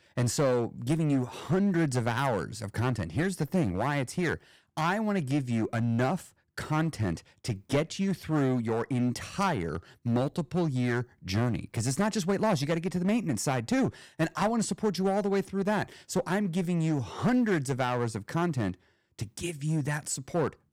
And so, giving you hundreds of hours of content. Here's the thing why it's here. I wanna give you enough content to get you through your entire multiple year journey. Cause it's not just weight loss, you gotta to get to the maintenance side too. And I wanna support you all the way through that. So, I'm giving you hundreds of hours of content to give you that support.